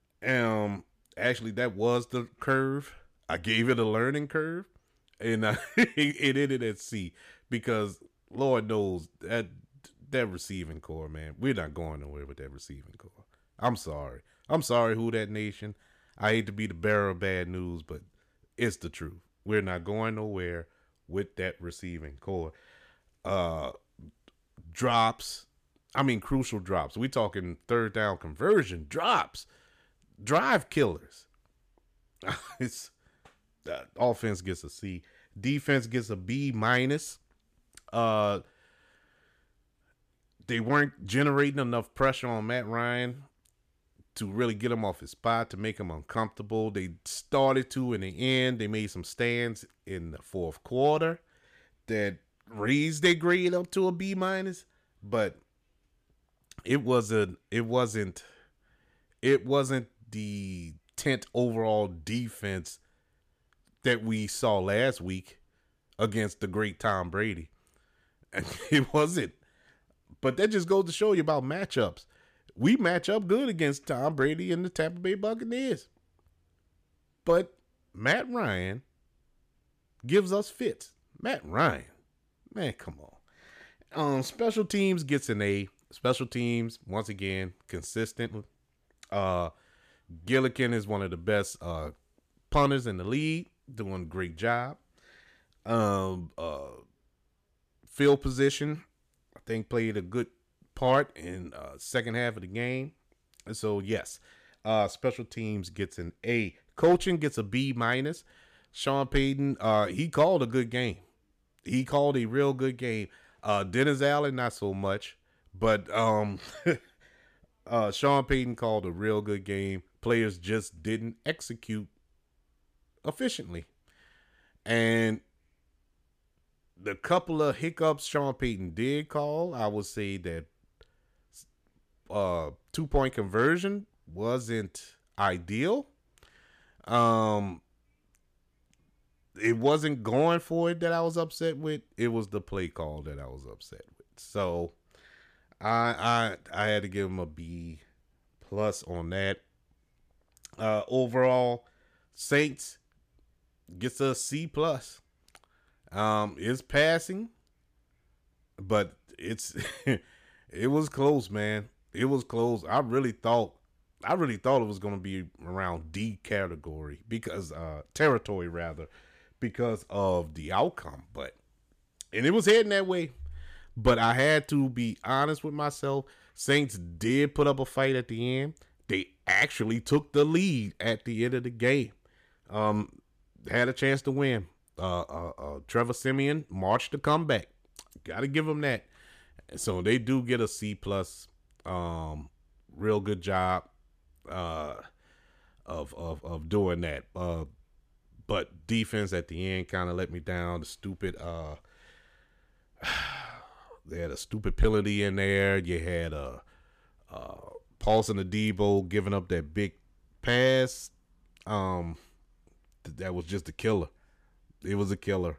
um actually that was the curve i gave it a learning curve and uh, it ended at sea because Lord knows that that receiving core, man, we're not going nowhere with that receiving core. I'm sorry, I'm sorry, who that nation? I hate to be the bearer of bad news, but it's the truth. We're not going nowhere with that receiving core. Uh, drops, I mean crucial drops. We're talking third down conversion drops, drive killers. it's. The offense gets a C, defense gets a B minus. Uh, They weren't generating enough pressure on Matt Ryan to really get him off his spot to make him uncomfortable. They started to in the end. They made some stands in the fourth quarter that raised their grade up to a B minus. But it wasn't. It wasn't. It wasn't the tenth overall defense. That we saw last week against the great Tom Brady. it wasn't. But that just goes to show you about matchups. We match up good against Tom Brady and the Tampa Bay Buccaneers. But Matt Ryan gives us fits. Matt Ryan, man, come on. Um, special teams gets an A. Special teams, once again, consistent. Uh, Gillikin is one of the best uh, punters in the league doing a great job um uh field position i think played a good part in uh second half of the game and so yes uh special teams gets an a coaching gets a b minus sean payton uh he called a good game he called a real good game uh dennis allen not so much but um uh sean payton called a real good game players just didn't execute efficiently and the couple of hiccups Sean Payton did call I would say that uh two point conversion wasn't ideal um it wasn't going for it that I was upset with it was the play call that I was upset with so i i i had to give him a b plus on that uh overall saints gets a C plus. Um is passing, but it's it was close, man. It was close. I really thought I really thought it was going to be around D category because uh territory rather because of the outcome, but and it was heading that way, but I had to be honest with myself. Saints did put up a fight at the end. They actually took the lead at the end of the game. Um had a chance to win. Uh, uh uh Trevor Simeon marched to come back. Gotta give him that. So they do get a C plus. Um real good job uh of of of doing that. Uh but defense at the end kinda let me down. The stupid uh they had a stupid penalty in there. You had a uh Paulson the giving up that big pass. Um that was just a killer. It was a killer.